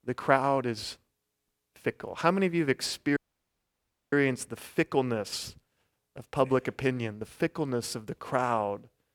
the crowd is fickle how many of you have experienced the fickleness of public opinion, the fickleness of the crowd